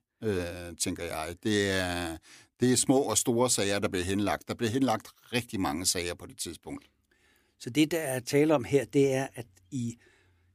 øh, tænker jeg. Det er, det er små og store sager, der bliver henlagt. Der bliver henlagt rigtig mange sager på det tidspunkt. Så det, der er tale om her, det er, at i